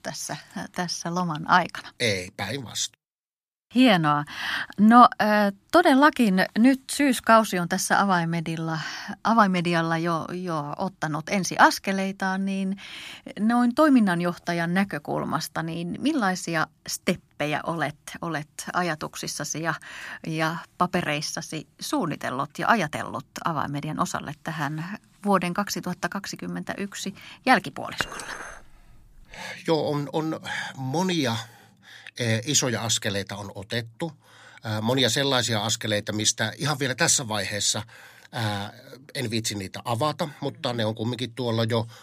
tässä, äh, tässä loman aikana. Ei, päinvastoin. Hienoa. No äh, todellakin nyt syyskausi on tässä avaimedialla, avaimedialla jo, jo, ottanut ensi askeleitaan, niin noin toiminnanjohtajan näkökulmasta, niin millaisia steppejä olet, olet ajatuksissasi ja, ja papereissasi suunnitellut ja ajatellut avaimedian osalle tähän vuoden 2021 jälkipuoliskolle? Joo, on, on monia e, isoja askeleita on otettu. Ä, monia sellaisia askeleita, mistä ihan vielä tässä vaiheessa ä, en viitsi niitä avata, mutta ne on kumminkin tuolla jo